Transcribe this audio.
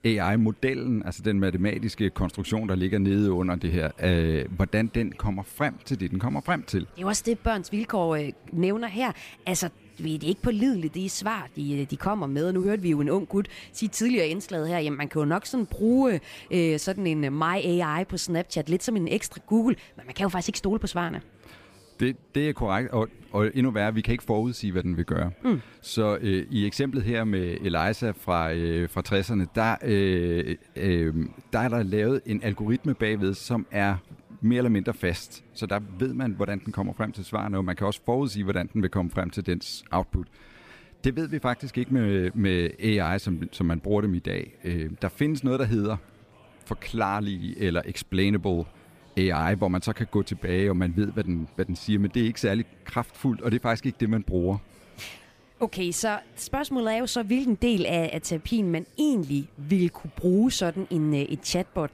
AI-modellen, altså den matematiske konstruktion, der ligger nede under det her, øh, hvordan den kommer frem til det, den kommer frem til. Det er også det, Børns Vilkår øh, nævner her. Altså, vi er ikke pålideligt, det de svar, de, de, kommer med. Og nu hørte vi jo en ung gut sige tidligere indslaget her, at man kan jo nok sådan bruge sådan en My AI på Snapchat, lidt som en ekstra Google, men man kan jo faktisk ikke stole på svarene. Det, det er korrekt, og, og endnu værre, vi kan ikke forudsige, hvad den vil gøre. Mm. Så øh, i eksemplet her med Elisa fra, øh, fra 60'erne, der, øh, øh, der er der lavet en algoritme bagved, som er mere eller mindre fast. Så der ved man, hvordan den kommer frem til svarene, og man kan også forudsige, hvordan den vil komme frem til dens output. Det ved vi faktisk ikke med med AI, som, som man bruger dem i dag. Øh, der findes noget, der hedder forklarlig eller explainable. AI, hvor man så kan gå tilbage, og man ved, hvad den, hvad den, siger, men det er ikke særlig kraftfuldt, og det er faktisk ikke det, man bruger. Okay, så spørgsmålet er jo så, hvilken del af, terapien, man egentlig vil kunne bruge sådan en et